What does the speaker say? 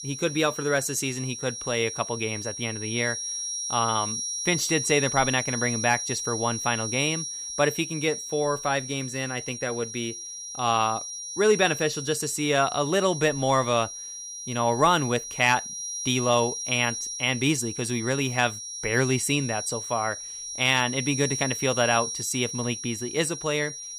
he could be out for the rest of the season he could play a couple games at the end of the year um, finch did say they're probably not going to bring him back just for one final game but if he can get four or five games in i think that would be uh, really beneficial just to see a, a little bit more of a you know a run with cat Delo and Beasley, because we really have barely seen that so far. And it'd be good to kind of feel that out to see if Malik Beasley is a player